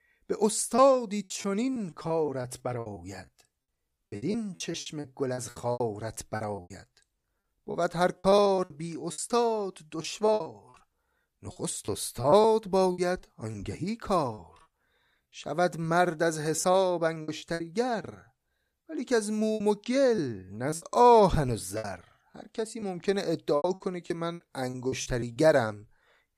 به استادی چنین کارت براید بدین چشم گل از خارت براید بود هر کار بی استاد دشوار نخست استاد باید آنگهی کار شود مرد از حساب انگشتریگر ولی که از موم و گل نه از آهن و زر هر کسی ممکنه ادعا کنه که من انگشتریگرم